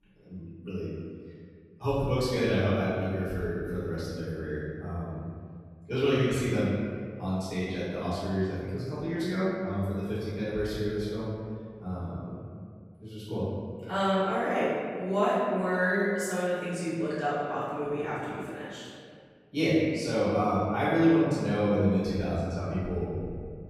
uh I'm really hope the book's good i hope i'm eager for for the rest of their career um it was really good to see them on stage at the oscars i think it was a couple years ago um for the 15th anniversary of this film um it was just cool um all right what were some of the things you looked up about the movie after you finished? Yeah. So, um I really wanted to know in the mid 2000s how people